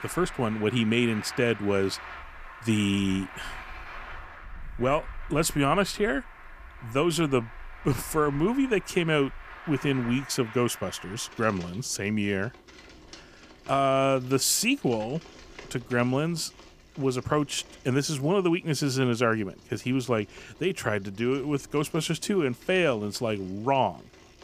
the first one what he made instead was the well Let's be honest here. Those are the. For a movie that came out within weeks of Ghostbusters, Gremlins, same year, uh, the sequel to Gremlins was approached, and this is one of the weaknesses in his argument, because he was like, they tried to do it with Ghostbusters 2 and failed, and it's like, wrong.